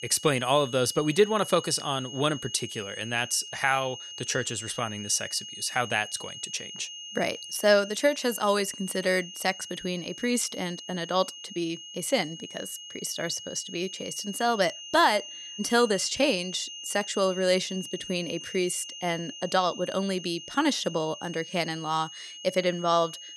explain all of those but we did want to focus on one in particular and that's how the church is responding to sex abuse how that's going to change right so the church has always considered sex between a priest and an adult to be a sin because priests are supposed to be chaste and celibate but until this change sexual relations between a priest and adult would only be punishable under canon law if it involved